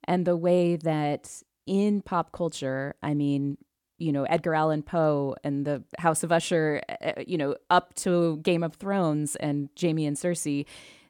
and the way that in pop culture, I mean, you know, Edgar Allan Poe and the House of Usher, uh, you know, up to Game of Thrones and Jamie and Cersei